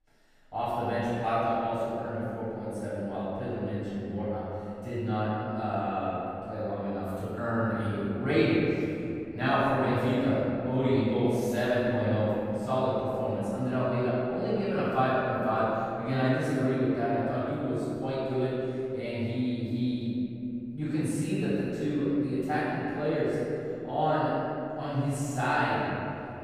Off the bench, Plata also earned a four point seven, while Pidrims and Borja did not uh, play long enough to earn a rating. Now for Benfica. Odie in goal 7.0 solid performance. Andre Almeida only given a 5.5. Again, I disagree with that. I thought he was quite good and he he you can see that the two the attacking players on on his side